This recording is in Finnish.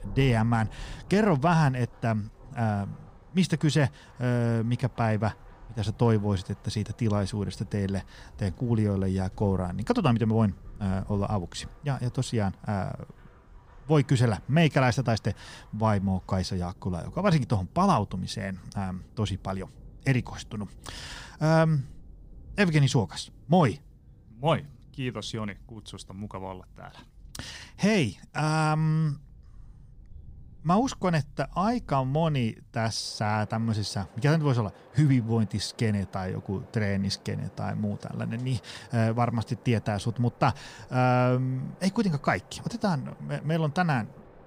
dm -ään. Kerro vähän, että ää, mistä kyse, ää, mikä päivä, mitä sä toivoisit, että siitä tilaisuudesta teille, teidän kuulijoille jää kouraan, niin katsotaan, miten me voin ää, olla avuksi. ja, ja tosiaan, ää, voi kysellä meikäläistä tai sitten vaimo Kaisa Jaakkula, joka on varsinkin tuohon palautumiseen äm, tosi paljon erikoistunut. Äm, Evgeni Suokas, moi. Moi, kiitos Joni kutsusta, mukava olla täällä. Hei. Äm, Mä uskon, että aika on moni tässä tämmöisessä, mikä nyt voisi olla, hyvinvointiskene tai joku treeniskene tai muu tällainen, niin varmasti tietää sut, mutta äm, ei kuitenkaan kaikki. Otetaan, me, meillä on tänään